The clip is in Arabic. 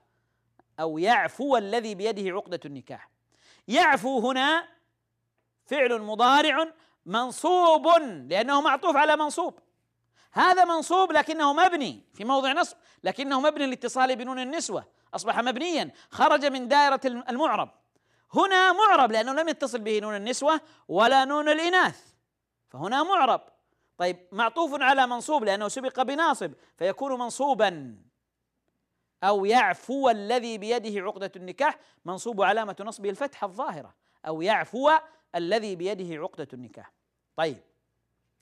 يعفو الذي بيده عقدة النكاح يعفو هنا فعل مضارع منصوب لأنه معطوف على منصوب هذا منصوب لكنه مبني في موضع نصب لكنه مبني لاتصاله بنون النسوه اصبح مبنيا خرج من دائره المعرب هنا معرب لانه لم يتصل به نون النسوه ولا نون الاناث فهنا معرب طيب معطوف على منصوب لانه سبق بناصب فيكون منصوبا او يعفو الذي بيده عقده النكاح منصوب علامه نصبه الفتحه الظاهره او يعفو الذي بيده عقده النكاح طيب